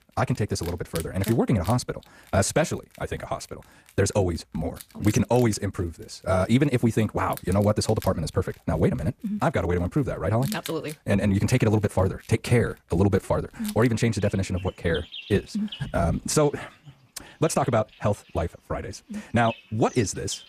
I can take this a little bit further. And sure. if you're working at a hospital, especially, I think, a hospital, there's always more. Always. We can always improve this. Uh, even if we think, wow, you know what? This whole department is perfect. Now, wait a minute. Mm-hmm. I've got a way to improve that, right, Holly? Absolutely. And, and you can take it a little bit farther. Take care. A little bit farther, yeah. or even change the definition of what care is. Mm-hmm. Um, so, let's talk about Health Life Fridays. Mm-hmm. Now, what is this,